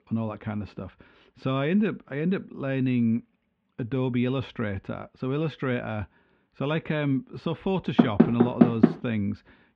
and all that kind of stuff. So I end up I end up learning Adobe Illustrator. So Illustrator, so like um, so Photoshop and a lot of those things,